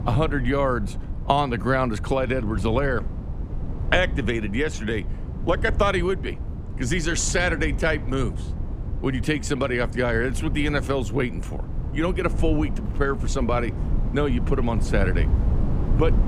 100 yards on the ground as clyde edwards alaire activated yesterday like i thought he would be because these are saturday type moves when you take somebody off the ira that's what the nfl's waiting for you don't get a full week to prepare for somebody no you put them on saturday but